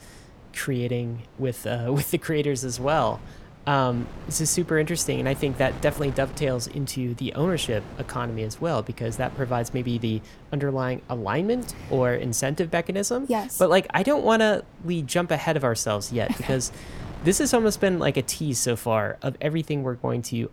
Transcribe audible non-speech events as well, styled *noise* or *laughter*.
creating with uh, with the creators as well. Um, this is super interesting, and I think that definitely dovetails into the ownership economy as well because that provides maybe the underlying alignment or incentive mechanism. Yes, but like I don't want to we jump ahead of ourselves yet because. *laughs* this has almost been like a tease so far of everything we're going to